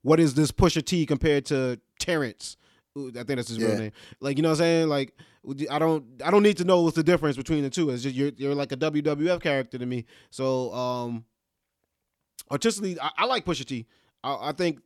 what is this Pusha T compared to Terrence? Who, I think that's his yeah. real name. Like you know, what I'm saying like I don't I don't need to know what's the difference between the two. It's just, you're you're like a WWF character to me. So um artistically, I, I like Pusha T. I think